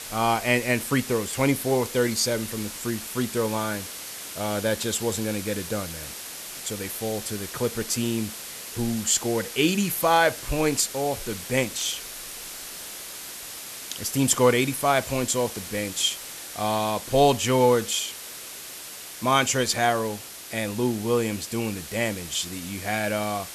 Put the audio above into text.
Uh, and, and free throws. 24 or 37 from the free, free throw line. Uh, that just wasn't going to get it done, man. So they fall to the Clipper team, who scored 85 points off the bench. This team scored 85 points off the bench. Uh, Paul George, Montrez Harrell, and Lou Williams doing the damage. You had uh